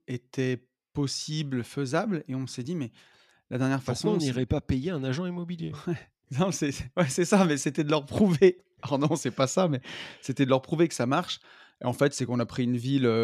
était pas possible faisable et on s'est dit mais la dernière de façon on n'irait pas payer un agent immobilier ouais. non, c'est... Ouais, c'est ça mais c'était de leur prouver oh non c'est pas ça mais c'était de leur prouver que ça marche et en fait c'est qu'on a pris une ville